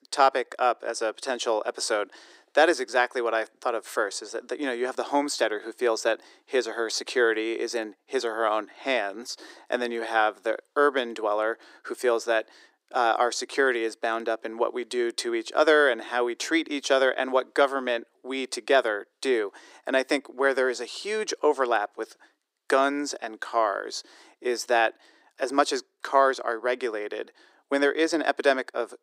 topic up as a potential episode that is exactly what i thought of first is that you know you have the homesteader who feels that his or her security is in his or her own hands and then you have the urban dweller who feels that uh, our security is bound up in what we do to each other and how we treat each other and what government we together do. And I think where there is a huge overlap with guns and cars is that as much as cars are regulated, when there is an epidemic of